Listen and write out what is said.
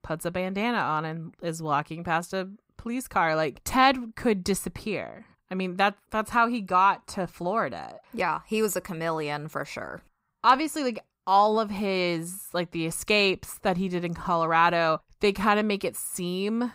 puts a bandana on and is walking past a police car. Like Ted could disappear. I mean, that, that's how he got to Florida. Yeah. He was a chameleon for sure. Obviously, like, all of his, like the escapes that he did in Colorado, they kind of make it seem